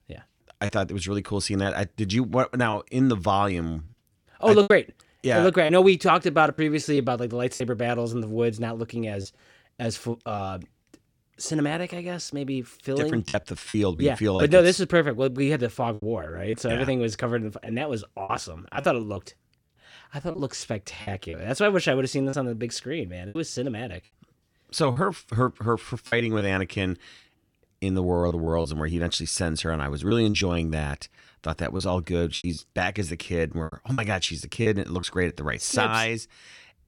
Yeah. I thought it was really cool seeing that. I, did you what now in the volume Oh, I, look great. Yeah. It looked great. I know we talked about it previously about like the lightsaber battles in the woods not looking as as uh, cinematic, I guess, maybe filling different depth of field we yeah. feel like But no, it's... this is perfect. we had the fog of war, right? So yeah. everything was covered in the, and that was awesome. I thought it looked I thought it looked spectacular. That's why I wish I would have seen this on the big screen, man. It was cinematic. So her, her her fighting with Anakin in the war of the worlds and where he eventually sends her and I was really enjoying that. Thought that was all good. She's back as a kid. And we're oh my god, she's a kid and it looks great at the right size. Oops.